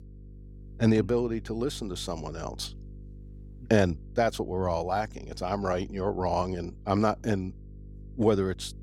and the ability to listen to someone else and that's what we're all lacking it's i'm right and you're wrong and i'm not and whether it's